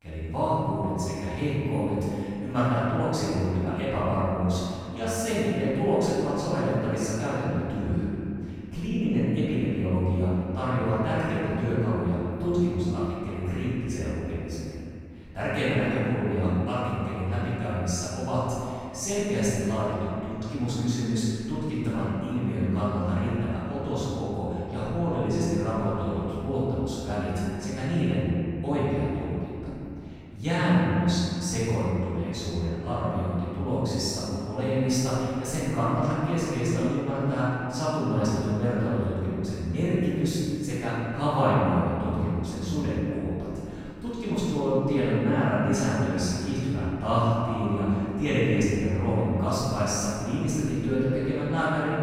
vahvuudet sekä heikkoudet, ymmärtää tuloksiin liittyvä epävarmuus ja se, miten tulokset ovat sovellettavissa käytännön työhön. Kliininen epidemiologia tarjoaa tärkeitä työkaluja tutkimusartikkelin kriittiseen lukemiseen. Tärkeitä näkökulmia artikkelin läpikäynnissä ovat selkeästi laadittu tutkimuskysymys, tutkittavan ilmiön kannalta riittävä otoskoko ja huolellisesti raportoidut luottamusvälit sekä niiden oikea tulkinta. Jäännös sekoittuneisuuden arviointituloksissa on oleellista ja sen kannalta keskeistä on ymmärtää satunnaistetun vertailututkimuksen merkitys sekä havainnoivan tutkimuksen sudenkuopat. Tutkimustuon tiedon määrän lisääntyessä kiihtyvään tahtiin ja tiedeviestinnän roolin kasvaessa kliinistäkin työtä tekevän lääkärin